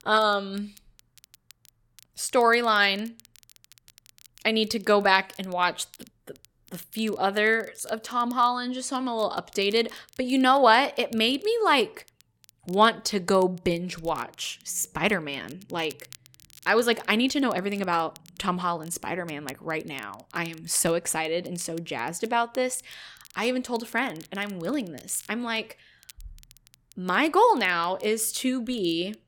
um, storyline. I need to go back and watch the, the, the few others of Tom Holland just so I'm a little updated. But you know what? It made me like want to go binge watch Spider Man. Like, I was like, I need to know everything about Tom Holland, Spider Man, like right now. I am so excited and so jazzed about this. I even told a friend and I'm willing this. I'm like, my goal now is to be.